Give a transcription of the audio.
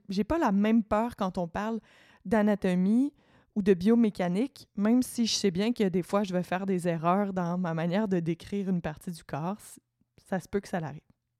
j'ai pas la même peur quand on parle d'anatomie ou de biomécanique, même si je sais bien que des fois je vais faire des erreurs dans ma manière de décrire une partie du corps, c'est, ça se peut que ça l'arrive.